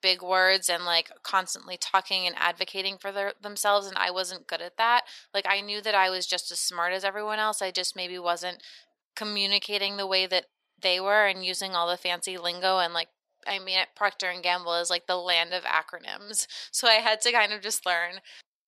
big words and like constantly talking and advocating for their, themselves and i wasn't good at that like i knew that i was just as smart as everyone else i just maybe wasn't communicating the way that they were and using all the fancy lingo and like i mean it, procter and gamble is like the land of acronyms so i had to kind of just learn